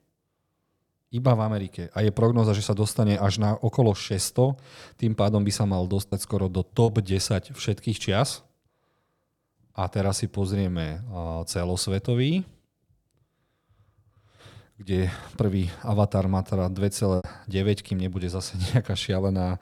Iba v Amerike. A je prognoza, že sa dostane až na okolo 600. Tým pádom by sa mal dostať skoro do top 10 všetkých čias. A teraz si pozrieme celosvetový kde prvý avatar má teda 2,9, kým nebude zase nejaká šialená,